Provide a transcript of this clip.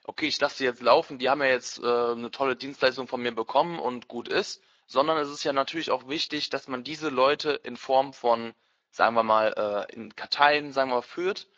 okay, ich lasse sie jetzt laufen, die haben ja jetzt äh, eine tolle Dienstleistung von mir bekommen und gut ist, sondern es ist ja natürlich auch wichtig, dass man diese Leute in Form von, sagen wir mal, äh, in Karteien, sagen wir mal, führt